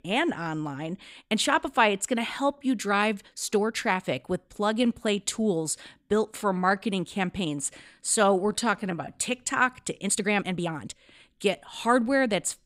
and online and Shopify, it's gonna help you drive store traffic with plug and play tools built for marketing campaigns. So we're talking about TikTok to Instagram and beyond. Get hardware that